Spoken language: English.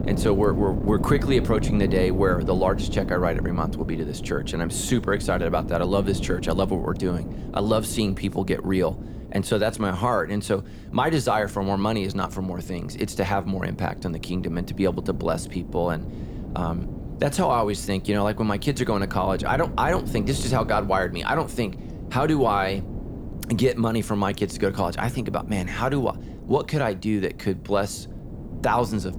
and so we're, we're, we're quickly approaching the day where the largest check i write every month will be to this church and i'm super excited about that i love this church i love what we're doing i love seeing people get real and so that's my heart and so my desire for more money is not for more things it's to have more impact on the kingdom and to be able to bless people and um, that's how i always think you know like when my kids are going to college i don't i don't think this is just how god wired me i don't think how do i get money for my kids to go to college i think about man how do i what could i do that could bless thousands of